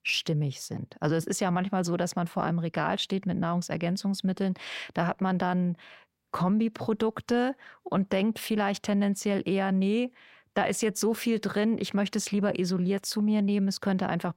stimmig sind. Also es ist ja manchmal so, dass man vor einem Regal steht mit Nahrungsergänzungsmitteln, da hat man dann Kombiprodukte und denkt vielleicht tendenziell eher nee, da ist jetzt so viel drin. Ich möchte es lieber isoliert zu mir nehmen. Es könnte einfach